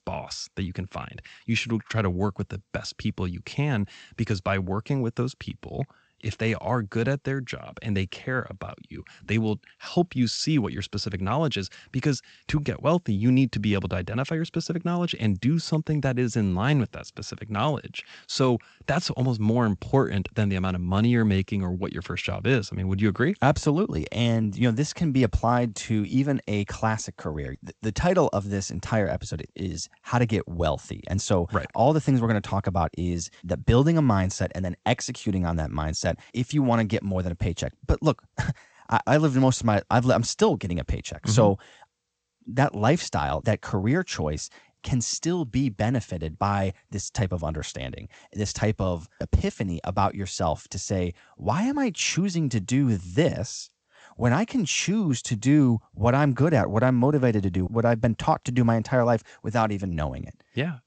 boss that you can find. You should try to work with the best people you can because by working with those people, if they are good at their job and they care about you, they will help you see what your specific knowledge is because to get wealthy, you need to be able to identify your specific knowledge and do something that is in line with that specific knowledge. So that's almost more important than the amount of money you're making or what your first job is. I mean, would you agree? Absolutely. And, you know, this can be applied to even a classic career. The, the title of this entire episode is How to Get Wealthy. And so right. all the things we're going to talk about is that building a mindset and then executing on that mindset. If you want to get more than a paycheck, but look, I lived most of my—I'm still getting a paycheck. Mm-hmm. So that lifestyle, that career choice, can still be benefited by this type of understanding, this type of epiphany about yourself. To say, why am I choosing to do this? When I can choose to do what I'm good at, what I'm motivated to do, what I've been taught to do my entire life without even knowing it. Yeah.